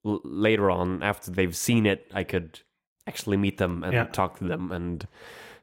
later on after they've seen it i could actually meet them and yeah. talk to them yep. and